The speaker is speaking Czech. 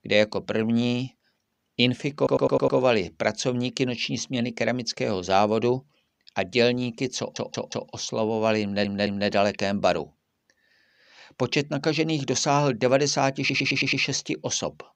kde jako první infikovali pracovníky noční směny keramického závodu a dělníky, co oslovovali v nedalekém baru. Počet nakažených dosáhl 96 osob.